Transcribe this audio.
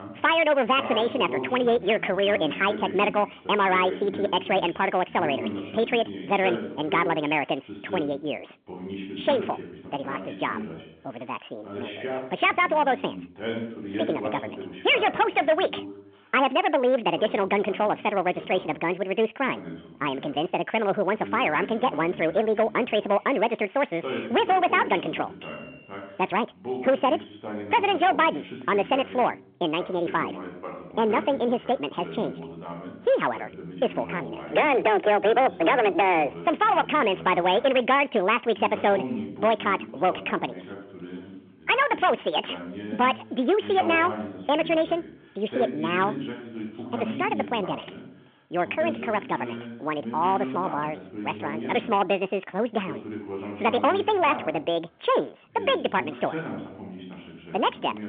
Fired over vaccination after a 28-year career in high-tech medical, MRI, CT, X-ray, and particle accelerators. Patriot, veteran, and God-loving American, 28 years. Shameful that he lost his job. Over the vaccine mandates. But shouts out to all those fans. Speaking of the government, here's your post of the week. I have never believed that additional gun control of federal registration of guns would reduce crime. I am convinced that a criminal who wants a firearm can get one through illegal, untraceable, unregistered sources with or without gun control. That's right. Who said it? President Joe Biden on the Senate floor in 1985. And nothing in his statement has changed. He, however, is full communist. Guns don't kill people, the government does. Some follow up comments, by the way, in regards to last week's episode Boycott Woke Companies. I know the pros see it, but do you see it now, amateur nation? Do you see it now? At the start of the pandemic, your current corrupt government. Wanted all the small bars, restaurants, and other small businesses closed down so that the only thing left were the big chains, the big department stores. The next step